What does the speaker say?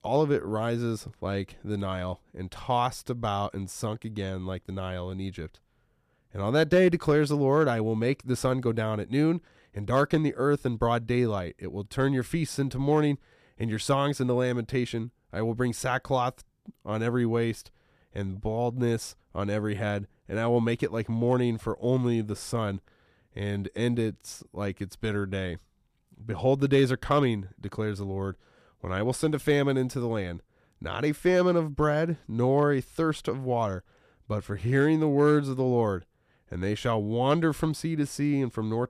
all of it rises like the Nile, and tossed about and sunk again like the Nile in Egypt. And on that day declares the Lord, I will make the sun go down at noon, and darken the earth in broad daylight. It will turn your feasts into mourning, and your songs into lamentation. I will bring sackcloth on every waist, and baldness on every head, and I will make it like mourning for only the sun, and end it like its bitter day. Behold, the days are coming, declares the Lord. When I will send a famine into the land, not a famine of bread, nor a thirst of water, but for hearing the words of the Lord. And they shall wander from sea to sea, and from